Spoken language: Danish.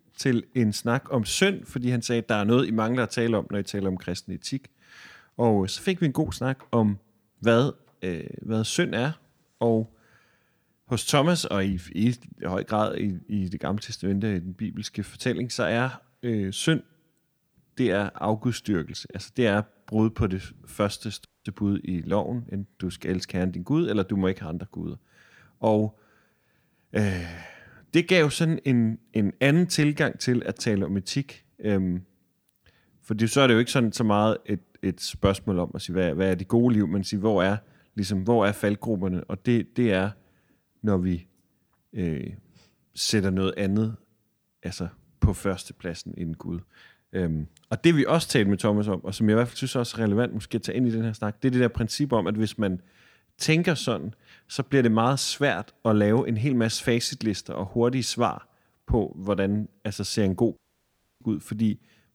til en snak om synd, fordi han sagde, at der er noget, I mangler at tale om, når I taler om kristen etik. Og så fik vi en god snak om, hvad, hvad synd er. Og hos Thomas, og i, i, i høj grad i, i det gamle testamente i den bibelske fortælling, så er øh, synd, det er afgudstyrkelse, altså det er brud på det første, største bud i loven, enten du skal elske herren din Gud, eller du må ikke have andre guder. Og øh, det gav sådan en, en anden tilgang til at tale om etik, øhm, fordi så er det jo ikke sådan, så meget et, et spørgsmål om at sige, hvad, hvad er det gode liv, men at sige, hvor er ligesom, hvor er faldgrupperne, og det, det er, når vi øh, sætter noget andet altså på første pladsen Gud. Øhm, og det vi også talt med Thomas om og som jeg i hvert fald synes er også er relevant måske at tage ind i den her snak, det er det der princip om at hvis man tænker sådan, så bliver det meget svært at lave en hel masse facitlister og hurtige svar på hvordan altså, ser en god etik ud, fordi